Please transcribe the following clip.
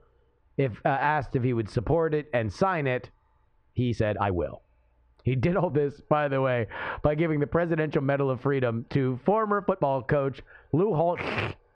if uh, asked if he would support it and sign it he said i will he did all this by the way by giving the presidential medal of freedom to former football coach lou holtz